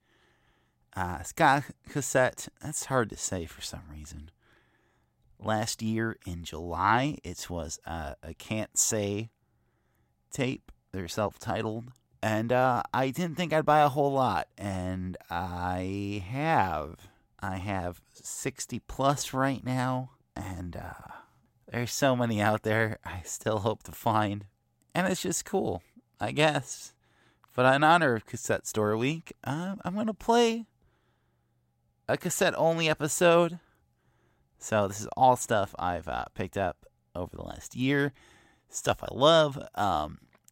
uh, scott cassette that's hard to say for some reason last year in july it was a, a can't say tape they're self-titled and uh, I didn't think I'd buy a whole lot. And I have. I have 60 plus right now. And uh, there's so many out there I still hope to find. And it's just cool, I guess. But in honor of Cassette Store Week, uh, I'm going to play a cassette only episode. So this is all stuff I've uh, picked up over the last year. Stuff I love. Um,